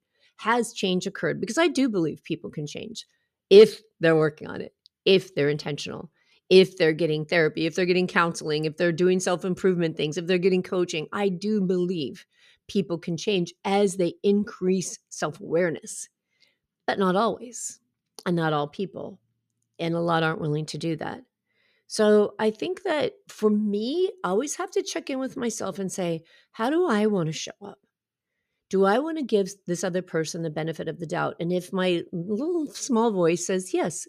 has change occurred because I do believe people can change. If they're working on it, if they're intentional, if they're getting therapy, if they're getting counseling, if they're doing self improvement things, if they're getting coaching, I do believe people can change as they increase self awareness, but not always, and not all people, and a lot aren't willing to do that. So I think that for me, I always have to check in with myself and say, how do I want to show up? Do I want to give this other person the benefit of the doubt? And if my little small voice says yes,